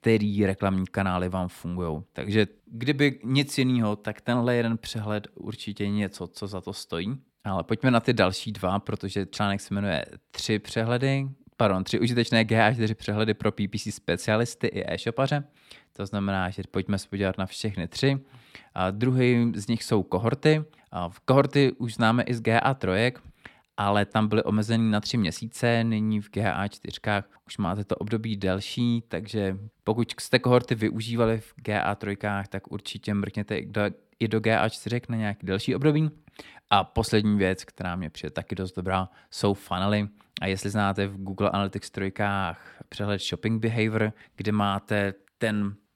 reklamní kanály vám fungují. Takže kdyby nic jiného, tak tenhle jeden přehled určitě něco, co za to stojí. Ale pojďme na ty další dva, protože článek se jmenuje Tři přehledy, Pardon, tři užitečné GA4 přehledy pro PPC specialisty i e-shopaře. To znamená, že pojďme se podívat na všechny tři. A druhý z nich jsou kohorty. A v Kohorty už známe i z GA3, ale tam byly omezeny na tři měsíce. Nyní v GA4 už máte to období delší, takže pokud jste kohorty využívali v GA3, tak určitě mrkněte i do, do GA4 na nějaký delší období. A poslední věc, která mě přijde taky dost dobrá, jsou funely. A jestli znáte v Google Analytics Trojkách přehled Shopping Behavior, kde máte ten